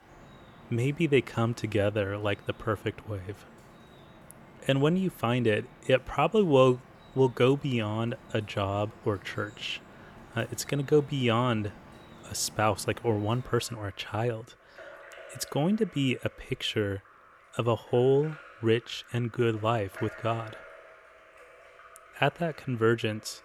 maybe they come together like the perfect wave and when you find it it probably will will go beyond a job or church uh, it's going to go beyond a spouse like or one person or a child it's going to be a picture of a whole rich and good life with god at that convergence